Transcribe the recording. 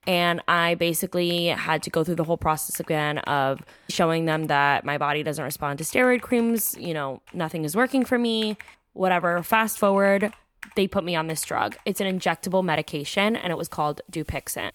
and I basically had to go through the whole process again of showing them that my body doesn't respond to steroid creams. You know, nothing is working for me, whatever. Fast forward, they put me on this drug. It's an injectable medication and it was called Dupixent.